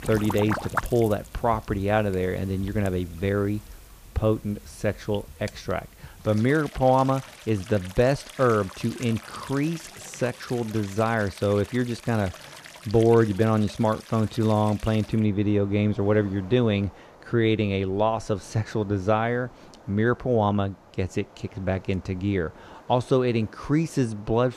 30 days to pull that property out of there and then you're going to have a very potent sexual extract but mirapuama is the best herb to increase sexual desire so if you're just kind of bored you've been on your smartphone too long playing too many video games or whatever you're doing creating a loss of sexual desire mirapuama gets it kicked back into gear also, it increases blood